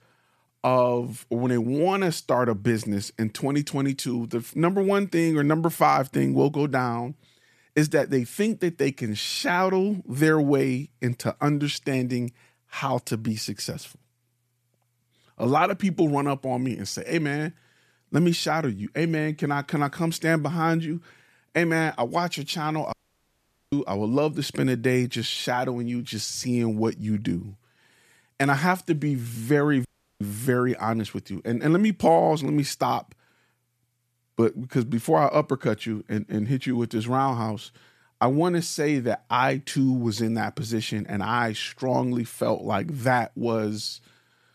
of or when they want to start a business in 2022. The number one thing or number five thing will go down is that they think that they can shadow their way into understanding how to be successful. A lot of people run up on me and say, hey, man. Let me shadow you. Hey man, can I can I come stand behind you? Hey Amen? I watch your channel. I would love to spend a day just shadowing you, just seeing what you do. And I have to be very, very honest with you. And and let me pause, let me stop. But because before I uppercut you and, and hit you with this roundhouse, I want to say that I too was in that position and I strongly felt like that was.